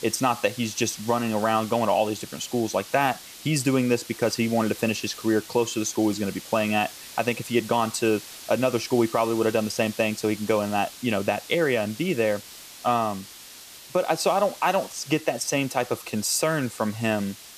It's not that he's just running around going to all these different schools like that. He's doing this because he wanted to finish his career close to the school he's going to be playing at. I think if he had gone to another school he probably would have done the same thing so he can go in that you know that area and be there. Um, but I, so I don't I don't get that same type of concern from him